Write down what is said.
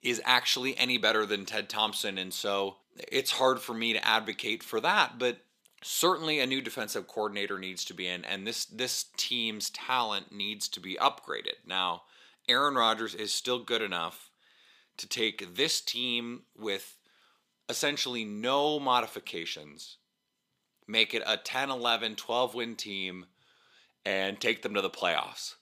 is actually any better than Ted Thompson. And so it's hard for me to advocate for that, but certainly a new defensive coordinator needs to be in. And this this team's talent needs to be upgraded. Now, Aaron Rodgers is still good enough. To take this team with essentially no modifications, make it a 10, 11, 12-win team, and take them to the playoffs.